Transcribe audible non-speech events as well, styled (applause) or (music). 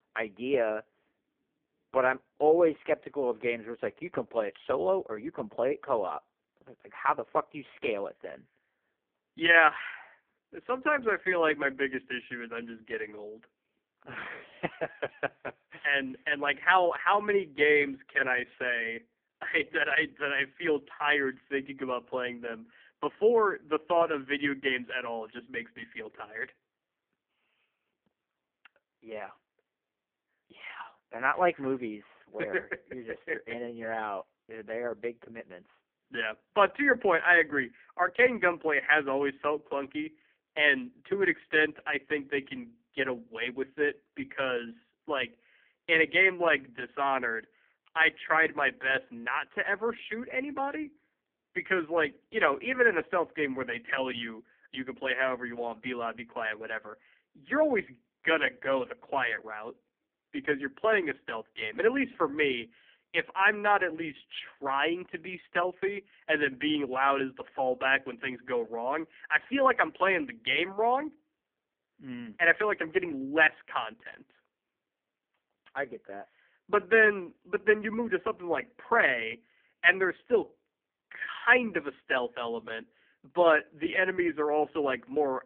idea. But I'm always skeptical of games where it's like you can play it solo or you can play it co-op. Like, how the fuck do you scale it then? Yeah. Sometimes I feel like my biggest issue is I'm just getting old. (laughs) (laughs) and and like how how many games can I say I, that I that I feel tired thinking about playing them before the thought of video games at all just makes me feel tired. Yeah. Yeah. They're not like movies where you're just you're in and you're out. They are big commitments. Yeah. But to your point, I agree. Arcane gunplay has always felt clunky. And to an extent, I think they can get away with it because, like, in a game like Dishonored, I tried my best not to ever shoot anybody. Because, like, you know, even in a stealth game where they tell you you can play however you want, be loud, be quiet, whatever, you're always going to go the quiet route because you're playing a stealth game and at least for me if I'm not at least trying to be stealthy and then being loud is the fallback when things go wrong I feel like I'm playing the game wrong mm. and I feel like I'm getting less content I get that but then but then you move to something like Prey and there's still kind of a stealth element but the enemies are also like more